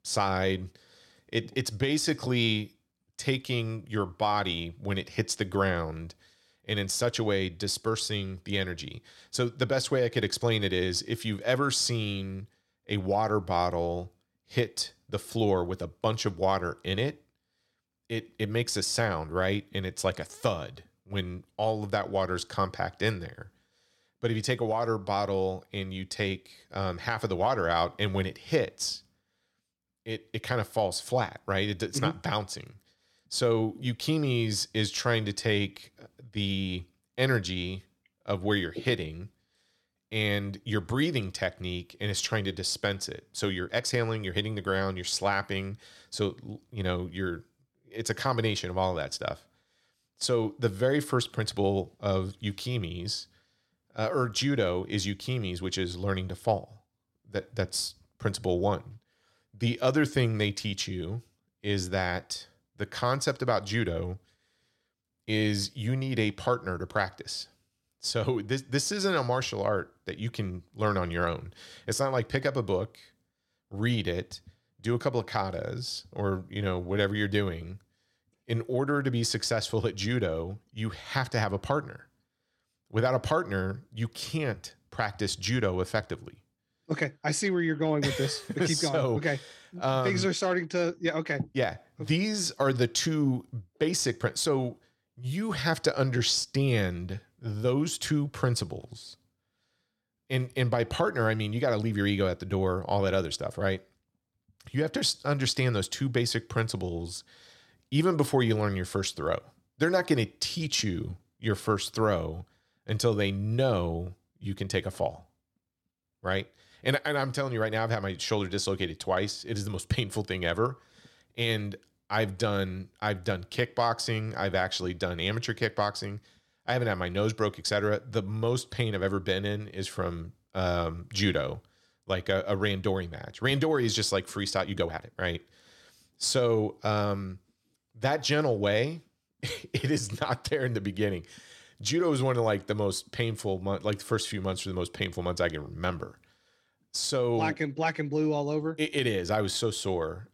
side it it's basically taking your body when it hits the ground and in such a way dispersing the energy so the best way i could explain it is if you've ever seen a water bottle hit the floor with a bunch of water in it it it makes a sound right and it's like a thud when all of that water is compact in there. but if you take a water bottle and you take um, half of the water out and when it hits it it kind of falls flat right it's mm-hmm. not bouncing. so Yukimis is trying to take the energy of where you're hitting. And your breathing technique and it's trying to dispense it. So you're exhaling, you're hitting the ground, you're slapping. So, you know, you're it's a combination of all of that stuff. So the very first principle of Ukemi's, uh, or judo is Yukemis, which is learning to fall. That, that's principle one. The other thing they teach you is that the concept about judo is you need a partner to practice. So this this isn't a martial art that you can learn on your own. It's not like pick up a book, read it, do a couple of katas or, you know, whatever you're doing. In order to be successful at judo, you have to have a partner. Without a partner, you can't practice judo effectively. Okay, I see where you're going with this. But keep so, going. Okay. Um, Things are starting to Yeah, okay. Yeah. Okay. These are the two basic print. So you have to understand those two principles. And and by partner I mean you got to leave your ego at the door all that other stuff, right? You have to understand those two basic principles even before you learn your first throw. They're not going to teach you your first throw until they know you can take a fall. Right? And and I'm telling you right now I've had my shoulder dislocated twice. It is the most painful thing ever. And I've done I've done kickboxing. I've actually done amateur kickboxing. I haven't had my nose broke, etc. The most pain I've ever been in is from um, judo, like a, a randori match. Randori is just like freestyle; you go at it, right? So um, that gentle way, it is not there in the beginning. Judo is one of like the most painful, month, like the first few months were the most painful months I can remember. So black and black and blue all over. It, it is. I was so sore.